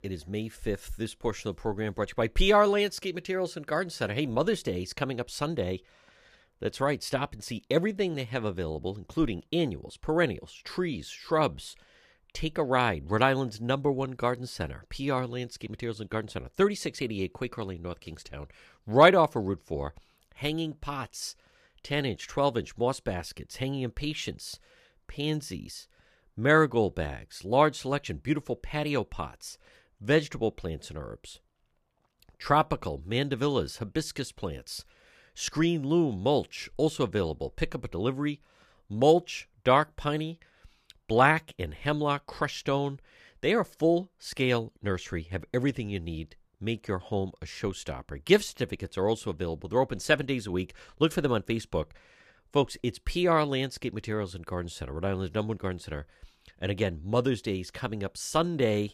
It is May 5th. This portion of the program brought to you by PR Landscape Materials and Garden Center. Hey, Mother's Day is coming up Sunday. That's right. Stop and see everything they have available, including annuals, perennials, trees, shrubs. Take a ride, Rhode Island's number one garden center. PR Landscape Materials and Garden Center, 3688 Quaker Lane, North Kingstown. Right off of Route 4, hanging pots, 10 inch, 12 inch moss baskets, hanging impatiens. pansies, marigold bags, large selection, beautiful patio pots, vegetable plants and herbs, tropical, mandevillas, hibiscus plants, screen loom, mulch, also available. Pick up a delivery, mulch, dark piney. Black and Hemlock crushed stone. They are full scale nursery. Have everything you need. Make your home a showstopper. Gift certificates are also available. They're open seven days a week. Look for them on Facebook. Folks, it's PR Landscape Materials and Garden Center, Rhode Island's one Garden Center. And again, Mother's Day is coming up Sunday.